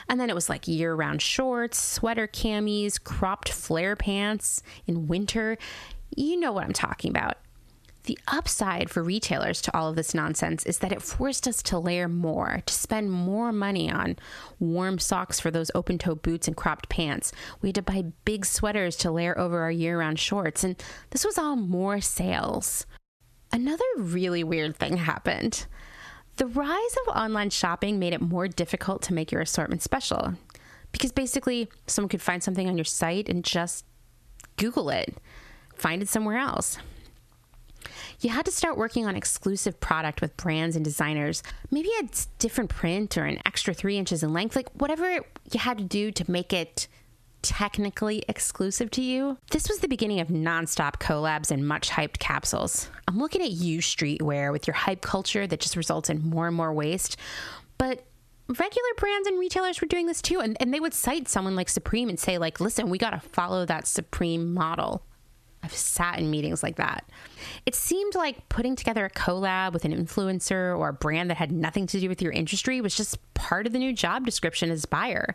and then it was like year round shorts sweater camis cropped flare pants in winter you know what I'm talking about. The upside for retailers to all of this nonsense is that it forced us to layer more, to spend more money on warm socks for those open toe boots and cropped pants. We had to buy big sweaters to layer over our year round shorts, and this was all more sales. Another really weird thing happened the rise of online shopping made it more difficult to make your assortment special because basically someone could find something on your site and just Google it. Find it somewhere else. You had to start working on exclusive product with brands and designers. Maybe a different print or an extra three inches in length, like whatever it, you had to do to make it technically exclusive to you. This was the beginning of nonstop collabs and much hyped capsules. I'm looking at you, streetwear, with your hype culture that just results in more and more waste. But regular brands and retailers were doing this too, and, and they would cite someone like Supreme and say, like, listen, we gotta follow that Supreme model have sat in meetings like that. It seemed like putting together a collab with an influencer or a brand that had nothing to do with your industry was just part of the new job description as a buyer.